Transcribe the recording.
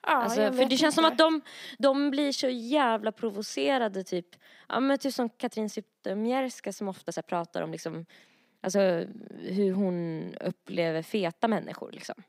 alltså, för det inte. känns som att de, de, blir så jävla provocerade typ Ja men typ som Katrin Zytomierska som ofta pratar om liksom, alltså, hur hon upplever feta människor liksom.